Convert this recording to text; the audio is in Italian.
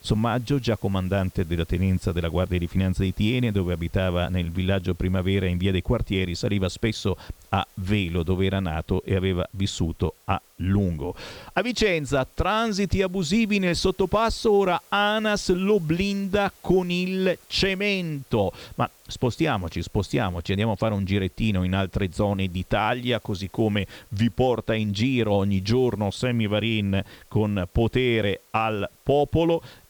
Sommaggio, già comandante della tenenza della Guardia di Finanza di Tiene, dove abitava nel villaggio Primavera in via dei quartieri, saliva spesso a Velo, dove era nato e aveva vissuto a Lungo. A Vicenza, transiti abusivi nel sottopasso, ora Anas lo blinda con il cemento. Ma spostiamoci, spostiamoci, andiamo a fare un girettino in altre zone d'Italia, così come vi porta in giro ogni giorno Semivarin con potere al popolo.